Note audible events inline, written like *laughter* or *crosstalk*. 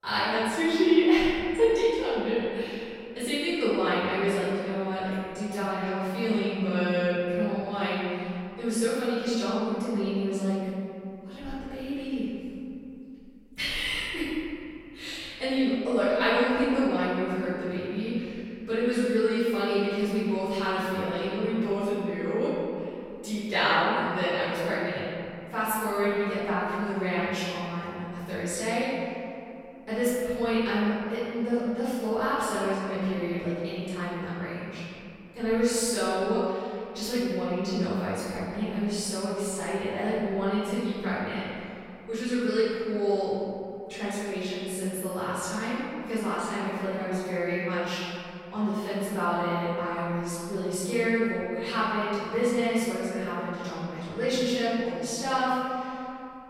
I had sushi because *laughs* like, I deep down knew same thing with the wine. I was like, you know what like deep down I have a feeling but kind of want wine. It was so funny because John looked at me and he was like, "What about the baby?" *laughs* and then look, I don't think the wine would have hurt the baby, but it was really funny because we both had a feeling and we both knew deep down that I was pregnant. Fast forward we get back from the ranch on a Thursday at this point i'm it, the the flow app said i was in my period like any time in that range and i was so just like wanting to know if i was pregnant i was so excited i like wanted to be pregnant which was a really cool transformation since the last time because last time i feel like i was very much on the fence about it i was really scared of what could happen to the business what was going to happen to john and my relationship all this stuff